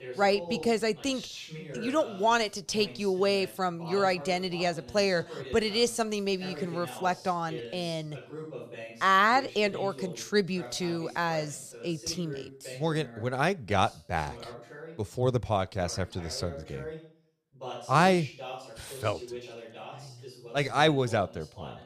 right because I think you don't want it to take you away from your identity as a player, but it is something maybe you can reflect on and add and or contribute to as a teammate Morgan, when I got back before the podcast after the suns game, I felt it I know like I was out there playing.